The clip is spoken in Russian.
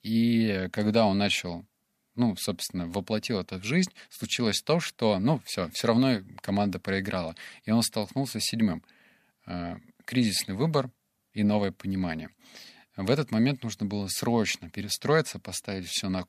И когда он начал, ну, собственно, воплотил это в жизнь, случилось то, что, ну, все, все равно команда проиграла, и он столкнулся с седьмым кризисный выбор и новое понимание. В этот момент нужно было срочно перестроиться, поставить все на